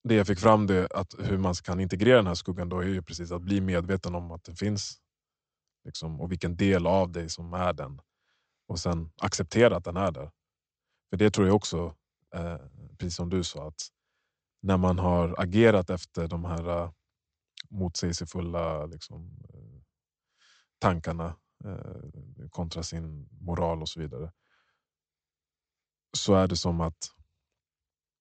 det jag fick fram det är att hur man kan integrera den här skuggan, då är ju precis att bli medveten om att det finns liksom, och vilken del av dig som är den och sen acceptera att den är där. För det tror jag också, eh, precis som du sa, att när man har agerat efter de här motsägelsefulla liksom, tankarna eh, kontra sin moral och så vidare. Så är det som att